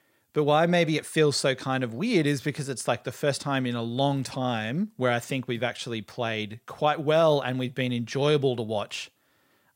But why maybe it feels so kind of weird is because it's like the first time in a long time where I think we've actually played quite well and we've been enjoyable to watch.